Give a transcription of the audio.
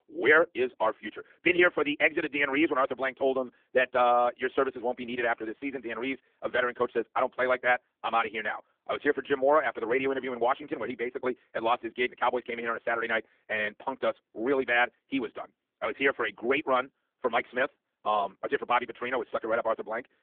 where is our future? Been here for the exit of Dan Reeves when Arthur Blank told him that uh, your services won't be needed after this season. Dan Reeves, a veteran coach, says, I don't play like that. I'm out of here now. I was here for Jim Mora after the radio interview in Washington where he basically had lost his gig. The Cowboys came in here on a Saturday night and punked us really bad, he was done. I was here for a great run for Mike Smith. Um, I was here for Bobby Petrino, was stuck it right up Arthur Blank